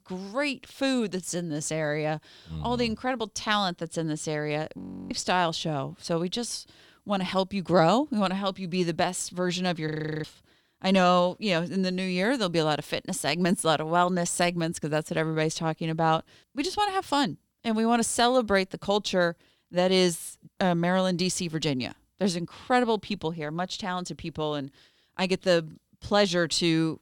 great food that's in this area, mm-hmm. all the incredible talent that's in this area. We're lifestyle show. So we just want to help you grow. We want to help you be the best version of yourself. I know, you know, in the new year, there'll be a lot of fitness segments, a lot of wellness segments, because that's what everybody's talking about. We just want to have fun and we want to celebrate the culture. That is uh, Maryland, DC, Virginia. There's incredible people here, much talented people, and I get the pleasure to